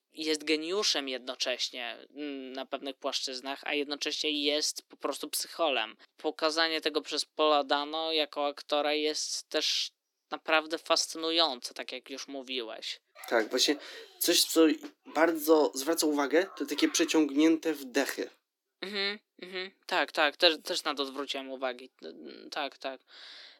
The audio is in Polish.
Jest geniuszem jednocześnie na pewnych płaszczyznach, a jednocześnie jest po prostu psycholem. Pokazanie tego przez Poladano jako aktora jest też naprawdę fascynujące, tak jak już mówiłeś. Tak, właśnie coś, co bardzo zwraca uwagę, to takie przeciągnięte wdechy. Mhm, mhm. Tak, tak. Też, też na to zwróciłem uwagę. Tak, tak.